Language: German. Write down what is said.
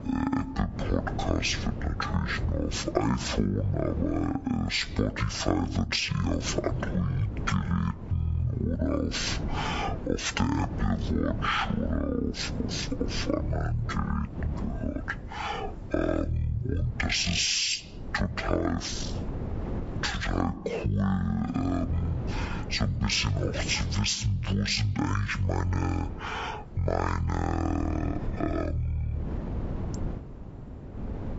Apple Podcast wird natürlich nur auf iPhone aber Spotify wird es eher auf Android-Geräten oder auf, auf der Apple Watch oder auf, auf, auf anderen Geräten gehört ähm, und das ist total Total cool, ähm, so ein bisschen auch zu wissen, wo sind eigentlich meine, meine, ähm,